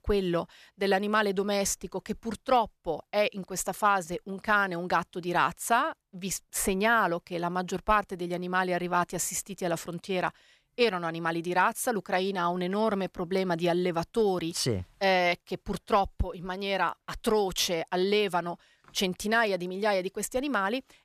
quello dell'animale domestico che purtroppo è in questa fase un cane o un gatto di razza. Vi segnalo che la maggior parte degli animali arrivati assistiti alla frontiera. Erano animali di razza, l'Ucraina ha un enorme problema di allevatori sì. eh, che purtroppo in maniera atroce allevano centinaia di migliaia di questi animali